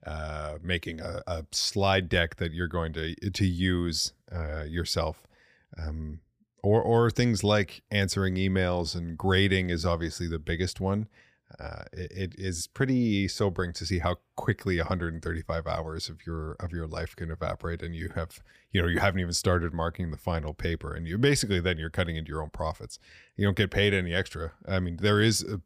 making a, a slide deck that you're going to to use uh, yourself, um, or, or things like answering emails and grading is obviously the biggest one. Uh, it, it is pretty sobering to see how quickly 135 hours of your of your life can evaporate, and you have you know you haven't even started marking the final paper, and you basically then you're cutting into your own profits. You don't get paid any extra. I mean, there is a,